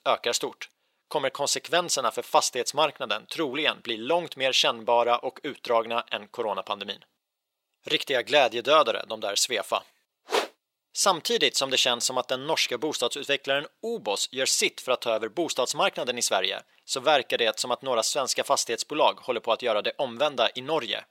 ökar stort kommer konsekvenserna för fastighetsmarknaden troligen bli långt mer kännbara och utdragna än coronapandemin. Riktiga glädjedödare, de där svefa. Samtidigt som det känns som att den norska bostadsutvecklaren Obos gör sitt för att ta över bostadsmarknaden i Sverige så verkar det som att några svenska fastighetsbolag håller på att göra det omvända i Norge,